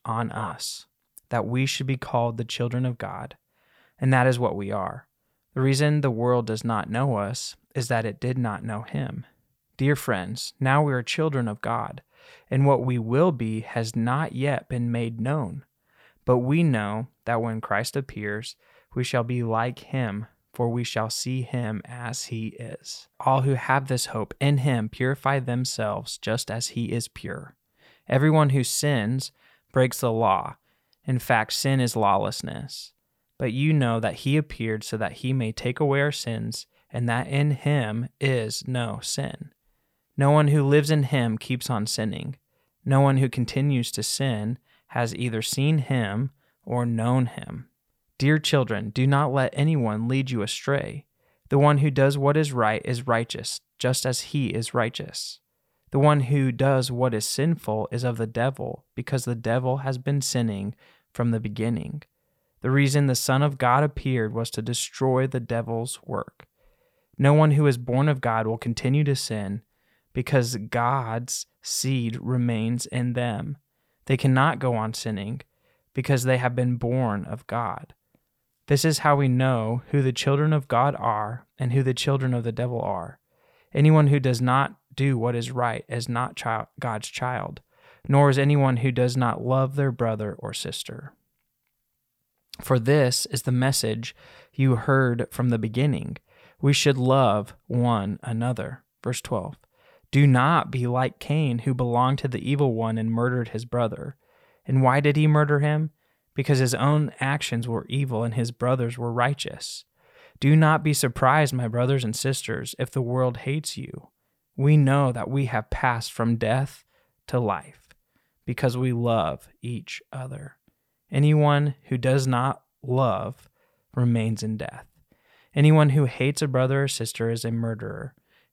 on us that we should be called the children of God." And that is what we are. The reason the world does not know us is that it did not know him. Dear friends, now we are children of God, and what we will be has not yet been made known. But we know that when Christ appears, we shall be like him, for we shall see him as he is. All who have this hope in him purify themselves just as he is pure. Everyone who sins breaks the law. In fact, sin is lawlessness. But you know that he appeared so that he may take away our sins, and that in him is no sin. No one who lives in him keeps on sinning. No one who continues to sin has either seen him or known him. Dear children, do not let anyone lead you astray. The one who does what is right is righteous, just as he is righteous. The one who does what is sinful is of the devil, because the devil has been sinning from the beginning. The reason the Son of God appeared was to destroy the devil's work. No one who is born of God will continue to sin because God's seed remains in them. They cannot go on sinning because they have been born of God. This is how we know who the children of God are and who the children of the devil are. Anyone who does not do what is right is not child, God's child, nor is anyone who does not love their brother or sister. For this is the message you heard from the beginning. We should love one another. Verse 12 Do not be like Cain, who belonged to the evil one and murdered his brother. And why did he murder him? Because his own actions were evil and his brother's were righteous. Do not be surprised, my brothers and sisters, if the world hates you. We know that we have passed from death to life because we love each other. Anyone who does not love remains in death. Anyone who hates a brother or sister is a murderer,